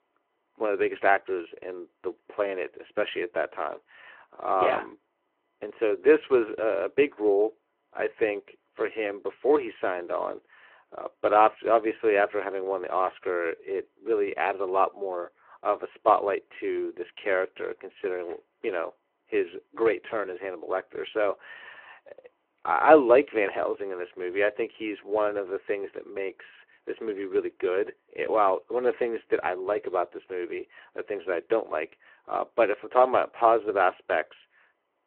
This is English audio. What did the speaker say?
one of the biggest actors in the planet, especially at that time. Um, yeah. And so this was a big role, I think, for him before he signed on. Uh, but after, obviously, after having won the Oscar, it really added a lot more of a spotlight to this character, considering you know his great turn as Hannibal Lecter. So. I like Van Helsing in this movie. I think he's one of the things that makes this movie really good. It, well, one of the things that I like about this movie are things that I don't like. Uh, but if I'm talking about positive aspects,